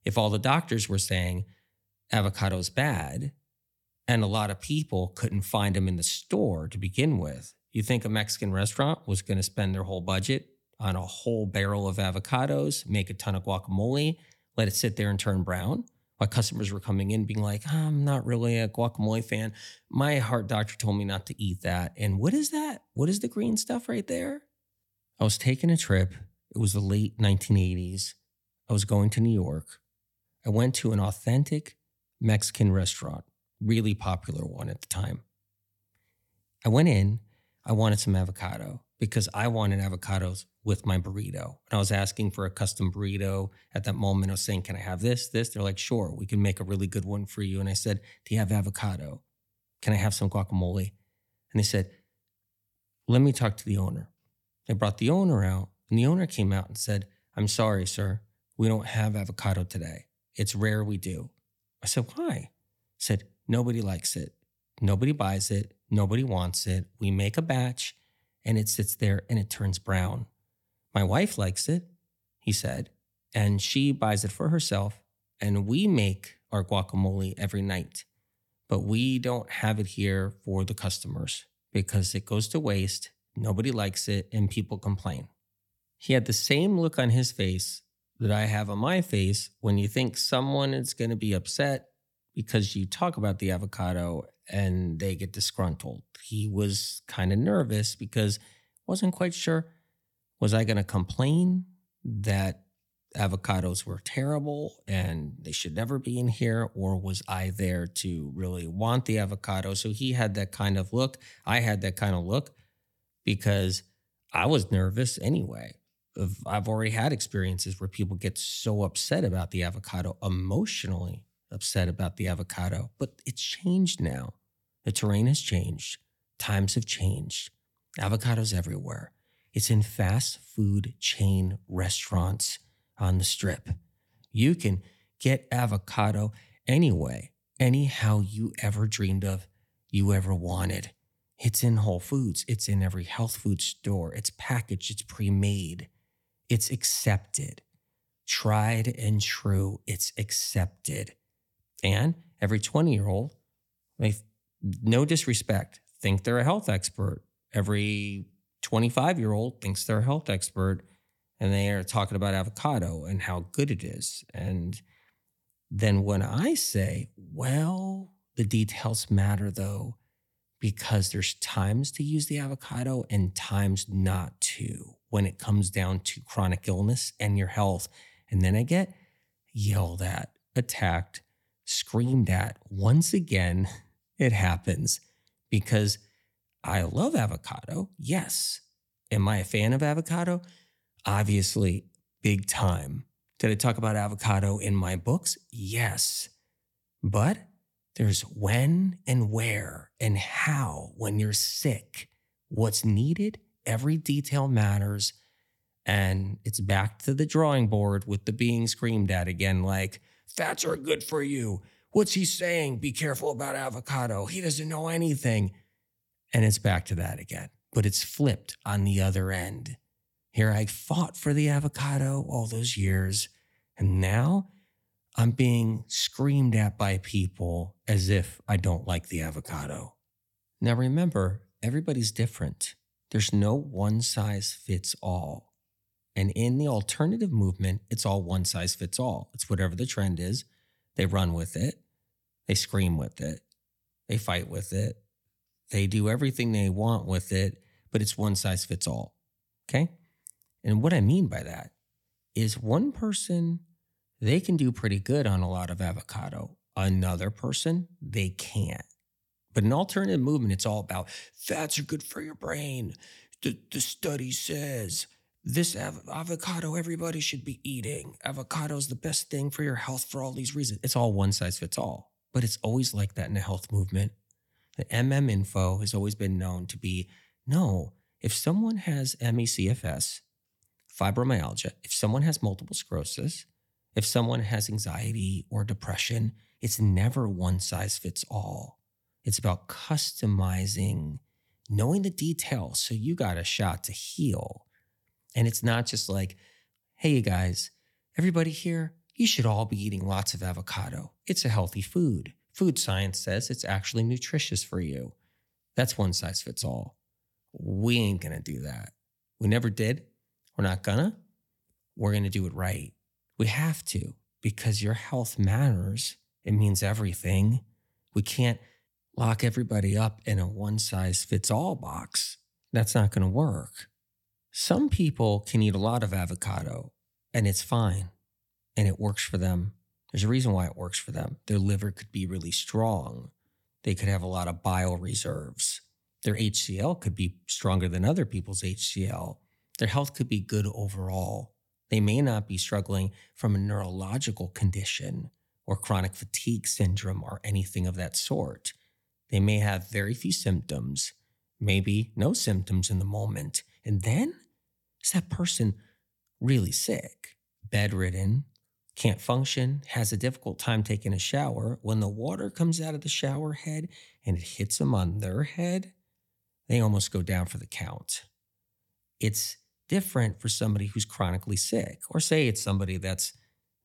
If all the doctors were saying avocados bad and a lot of people couldn't find them in the store to begin with, you think a Mexican restaurant was going to spend their whole budget on a whole barrel of avocados, make a ton of guacamole, let it sit there and turn brown? My customers were coming in being like, oh, I'm not really a guacamole fan. My heart doctor told me not to eat that. And what is that? What is the green stuff right there? I was taking a trip. It was the late 1980s. I was going to New York. I went to an authentic Mexican restaurant, really popular one at the time. I went in. I wanted some avocado because I wanted avocados with my burrito. And I was asking for a custom burrito. At that moment I was saying, "Can I have this? This?" They're like, "Sure, we can make a really good one for you." And I said, "Do you have avocado? Can I have some guacamole?" And they said, "Let me talk to the owner." They brought the owner out. And the owner came out and said, "I'm sorry, sir. We don't have avocado today. It's rare we do." I said, "Why?" I said, "Nobody likes it. Nobody buys it. Nobody wants it. We make a batch and it sits there and it turns brown." My wife likes it," he said, "and she buys it for herself and we make our guacamole every night. But we don't have it here for the customers because it goes to waste, nobody likes it and people complain." He had the same look on his face that I have on my face when you think someone is going to be upset because you talk about the avocado and they get disgruntled. He was kind of nervous because wasn't quite sure was I going to complain that avocados were terrible and they should never be in here? Or was I there to really want the avocado? So he had that kind of look. I had that kind of look because I was nervous anyway. I've already had experiences where people get so upset about the avocado, emotionally upset about the avocado, but it's changed now. The terrain has changed, times have changed, avocados everywhere. It's in fast food chain restaurants on the strip. You can get avocado anyway, anyhow you ever dreamed of, you ever wanted. It's in Whole Foods. It's in every health food store. It's packaged, it's pre made, it's accepted. Tried and true, it's accepted. And every 20 year old, no disrespect, think they're a health expert. Every. 25 year old thinks they're a health expert and they are talking about avocado and how good it is. And then when I say, Well, the details matter though, because there's times to use the avocado and times not to when it comes down to chronic illness and your health. And then I get yelled at, attacked, screamed at. Once again, it happens because. I love avocado. Yes. Am I a fan of avocado? Obviously, big time. Did I talk about avocado in my books? Yes. But there's when and where and how when you're sick. What's needed? Every detail matters. And it's back to the drawing board with the being screamed at again like, fats are good for you. What's he saying? Be careful about avocado. He doesn't know anything. And it's back to that again, but it's flipped on the other end. Here I fought for the avocado all those years. And now I'm being screamed at by people as if I don't like the avocado. Now remember, everybody's different. There's no one size fits all. And in the alternative movement, it's all one size fits all. It's whatever the trend is. They run with it, they scream with it, they fight with it. They do everything they want with it, but it's one size fits all. Okay. And what I mean by that is one person, they can do pretty good on a lot of avocado. Another person, they can't. But an alternative movement, it's all about fats are good for your brain. The, the study says this av- avocado everybody should be eating. Avocado is the best thing for your health for all these reasons. It's all one size fits all. But it's always like that in the health movement. The MM info has always been known to be no. If someone has ME CFS, fibromyalgia, if someone has multiple sclerosis, if someone has anxiety or depression, it's never one size fits all. It's about customizing, knowing the details so you got a shot to heal. And it's not just like, hey you guys, everybody here, you should all be eating lots of avocado. It's a healthy food. Food science says it's actually nutritious for you. That's one size fits all. We ain't going to do that. We never did. We're not going to. We're going to do it right. We have to because your health matters. It means everything. We can't lock everybody up in a one size fits all box. That's not going to work. Some people can eat a lot of avocado and it's fine and it works for them. There's a reason why it works for them. Their liver could be really strong. They could have a lot of bile reserves. Their HCL could be stronger than other people's HCL. Their health could be good overall. They may not be struggling from a neurological condition or chronic fatigue syndrome or anything of that sort. They may have very few symptoms, maybe no symptoms in the moment. And then is that person really sick, bedridden? Can't function, has a difficult time taking a shower. When the water comes out of the shower head and it hits them on their head, they almost go down for the count. It's different for somebody who's chronically sick, or say it's somebody that's